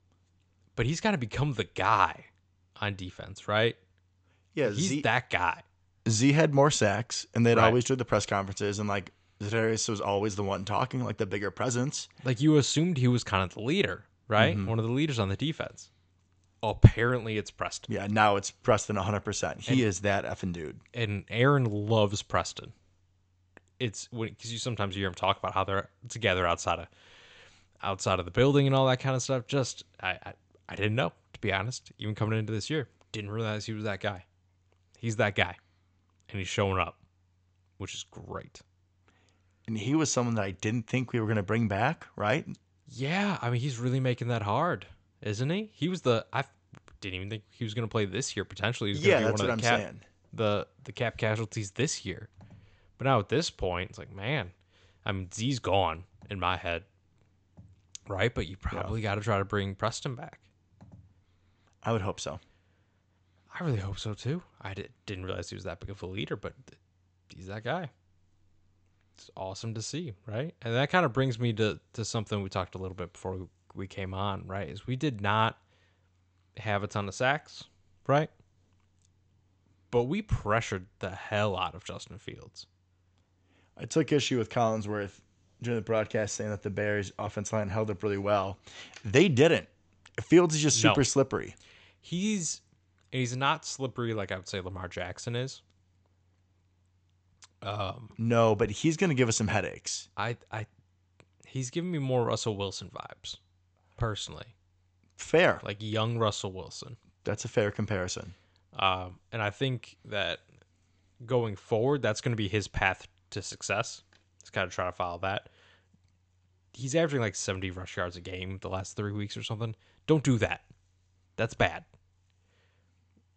But he's got to become the guy. On defense, right? Yeah, he's Z, that guy. Z had more sacks, and they'd right. always do the press conferences, and like Zatarius was always the one talking, like the bigger presence. Like you assumed he was kind of the leader, right? Mm-hmm. One of the leaders on the defense. Well, apparently, it's Preston. Yeah, now it's Preston hundred percent. He and, is that effing dude. And Aaron loves Preston. It's because you sometimes you hear him talk about how they're together outside of outside of the building and all that kind of stuff. Just I I, I didn't know. Be honest. Even coming into this year, didn't realize he was that guy. He's that guy, and he's showing up, which is great. And he was someone that I didn't think we were gonna bring back, right? Yeah, I mean, he's really making that hard, isn't he? He was the I didn't even think he was gonna play this year. Potentially, he was gonna yeah, be that's one what of the I'm cap, saying. The the cap casualties this year, but now at this point, it's like, man, i mean, Z's gone in my head, right? But you probably well, got to try to bring Preston back. I would hope so. I really hope so too. I did, didn't realize he was that big of a leader, but th- he's that guy. It's awesome to see, right? And that kind of brings me to to something we talked a little bit before we, we came on, right? Is we did not have a ton of sacks, right? But we pressured the hell out of Justin Fields. I took issue with Collinsworth during the broadcast, saying that the Bears' offensive line held up really well. They didn't. Fields is just super no. slippery. He's, and he's not slippery like I would say Lamar Jackson is. Um, no, but he's going to give us some headaches. I, I, he's giving me more Russell Wilson vibes, personally. Fair. Like young Russell Wilson. That's a fair comparison. Um, and I think that going forward, that's going to be his path to success. He's got to try to follow that. He's averaging like seventy rush yards a game the last three weeks or something. Don't do that. That's bad.